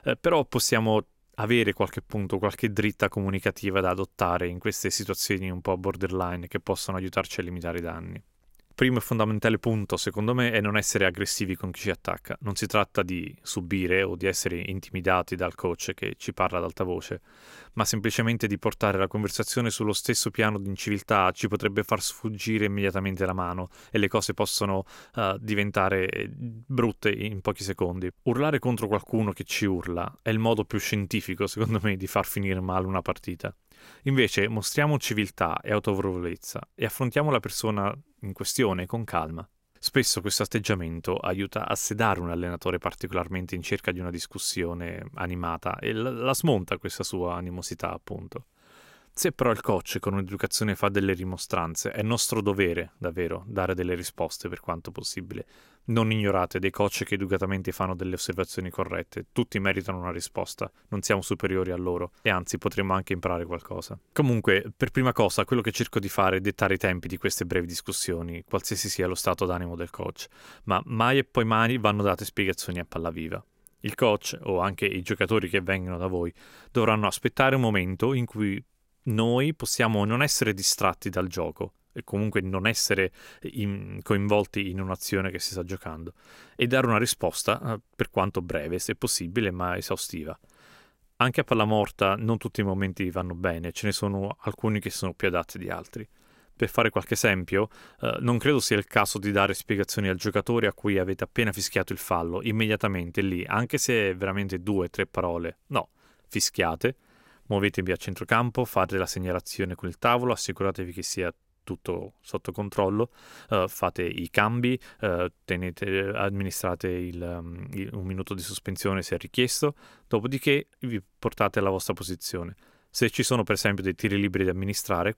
eh, però possiamo avere qualche punto, qualche dritta comunicativa da adottare in queste situazioni un po' borderline che possono aiutarci a limitare i danni. Primo e fondamentale punto, secondo me, è non essere aggressivi con chi ci attacca. Non si tratta di subire o di essere intimidati dal coach che ci parla ad alta voce, ma semplicemente di portare la conversazione sullo stesso piano di inciviltà ci potrebbe far sfuggire immediatamente la mano e le cose possono uh, diventare brutte in pochi secondi. Urlare contro qualcuno che ci urla è il modo più scientifico, secondo me, di far finire male una partita. Invece mostriamo civiltà e autovrevolezza e affrontiamo la persona in questione con calma. Spesso questo atteggiamento aiuta a sedare un allenatore particolarmente in cerca di una discussione animata e la smonta questa sua animosità appunto. Se però il coach con un'educazione fa delle rimostranze, è nostro dovere davvero dare delle risposte per quanto possibile. Non ignorate dei coach che educatamente fanno delle osservazioni corrette, tutti meritano una risposta, non siamo superiori a loro e anzi potremmo anche imparare qualcosa. Comunque, per prima cosa, quello che cerco di fare è dettare i tempi di queste brevi discussioni, qualsiasi sia lo stato d'animo del coach, ma mai e poi mai vanno date spiegazioni a palla viva. Il coach, o anche i giocatori che vengono da voi, dovranno aspettare un momento in cui. Noi possiamo non essere distratti dal gioco e comunque non essere in, coinvolti in un'azione che si sta giocando, e dare una risposta per quanto breve, se possibile, ma esaustiva, anche a palla morta, non tutti i momenti vanno bene, ce ne sono alcuni che sono più adatti di altri. Per fare qualche esempio, eh, non credo sia il caso di dare spiegazioni al giocatore a cui avete appena fischiato il fallo immediatamente lì, anche se veramente due o tre parole, no, fischiate. Muovetevi a centrocampo, fate la segnalazione con il tavolo, assicuratevi che sia tutto sotto controllo, uh, fate i cambi, uh, amministrate um, un minuto di sospensione se è richiesto, dopodiché vi portate alla vostra posizione. Se ci sono per esempio dei tiri liberi da amministrare,